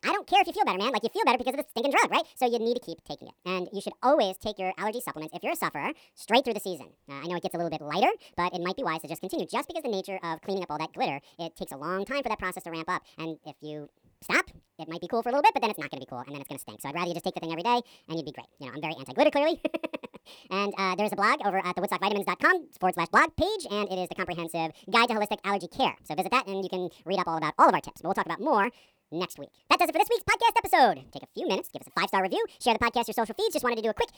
i don't care if you feel better man like you feel better because of the stinking drug right so you need to keep taking it and you should always take your allergy supplements if you're a sufferer straight through the season uh, i know it gets a little bit lighter but it might be wise to just continue just because the nature of cleaning up all that glitter it takes a long time for that process to ramp up and if you stop it might be cool for a little bit, but then it's not going to be cool, and then it's going to stink. So I'd rather you just take the thing every day, and you'd be great. You know, I'm very anti-glitter, clearly. and uh, there is a blog over at the WoodstockVitamins.com forward slash blog page, and it is the Comprehensive Guide to Holistic Allergy Care. So visit that, and you can read up all about all of our tips. But we'll talk about more next week. That does it for this week's podcast episode. Take a few minutes to give us a five star review, share the podcast, your social feeds. Just wanted to do a quick